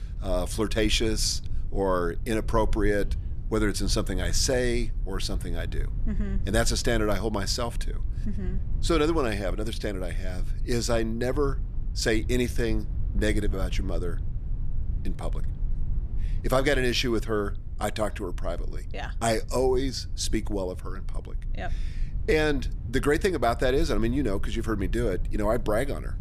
uh, flirtatious or inappropriate. Whether it's in something I say or something I do, mm-hmm. and that's a standard I hold myself to. Mm-hmm. So another one I have, another standard I have is I never say anything negative about your mother in public. If I've got an issue with her, I talk to her privately. Yeah. I always speak well of her in public. Yep. And the great thing about that is, I mean, you know, because you've heard me do it, you know, I brag on her.